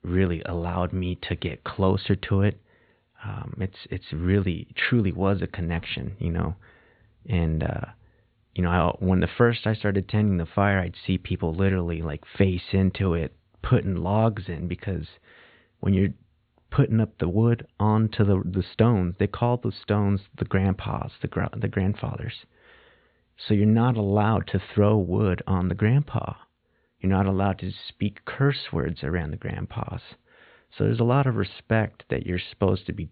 really allowed me to get closer to it. Um, it's it's really truly was a connection, you know. And uh, you know, I, when the first I started tending the fire, I'd see people literally like face into it, putting logs in because. When you're putting up the wood onto the the stones, they call the stones the grandpas, the gr- the grandfathers. So you're not allowed to throw wood on the grandpa. You're not allowed to speak curse words around the grandpas. So there's a lot of respect that you're supposed to be